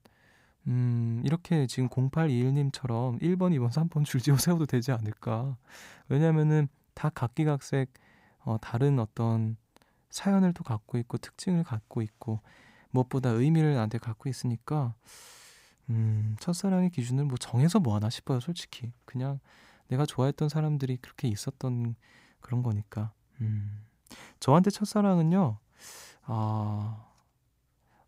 이렇게 지금 0821님처럼 1번, 2번, 3번 줄지어 세워도 되지 않을까? 왜냐면은 다 각기 각색 어, 다른 어떤 사연을 또 갖고 있고 특징을 갖고 있고 무엇보다 의미를 나한테 갖고 있으니까 음 첫사랑의 기준을 뭐 정해서 뭐 하나 싶어요, 솔직히. 그냥 내가 좋아했던 사람들이 그렇게 있었던 그런 거니까. 음. 저한테 첫사랑은요. 아